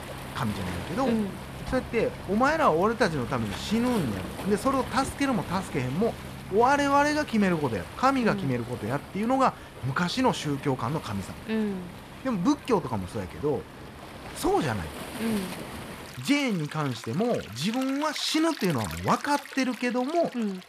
神じゃないけど、うん、そうやって「お前らは俺たちのために死ぬんやと」とそれを助けるも助けへんも我々が決めることやと神が決めることやっていうのが、うん、昔の宗教観の神様や。うんでも仏教とかもそうやけどそうじゃないと、うん。ジェーンに関しても自分は死ぬっていうのはもう分かってるけども、うん